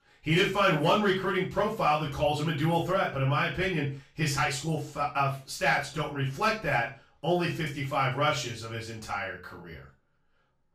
He did find one recruiting profile that calls him a dual threat, but in my opinion, his high school f- uh, stats don't reflect that. Only 55 rushes of his entire career.